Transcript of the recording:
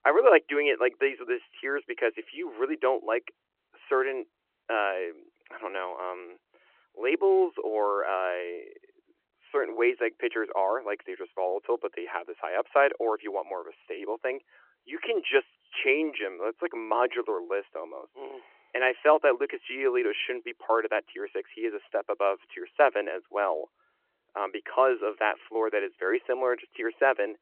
I really like doing it like these with these tiers because if you really don't like certain, uh, I don't know, um, labels or uh, certain ways that like pitchers are, like they're just volatile, but they have this high upside, or if you want more of a stable thing, you can just change them. It's like a modular list almost. Mm. And I felt that Lucas Giolito shouldn't be part of that tier six. He is a step above tier seven as well. Um, because of that floor that is very similar to tier seven,